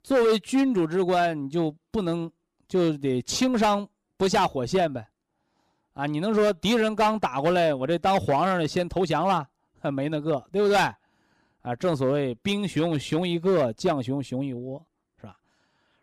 作为君主之官，你就不能就得轻伤。不下火线呗，啊，你能说敌人刚打过来，我这当皇上的先投降了？没那个，对不对？啊，正所谓兵熊熊一个，将熊熊一窝，是吧？